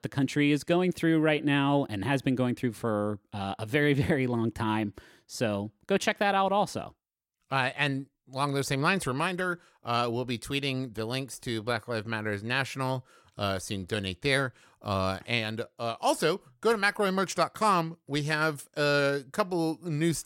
the country is going through right now and has been going through for uh, a very, very long time. So go check that out also. Uh, and Along those same lines, as a reminder, uh, we'll be tweeting the links to Black Lives Matters National, uh, so you can donate there. Uh, and uh, also, go to macroymerch.com. We have a couple new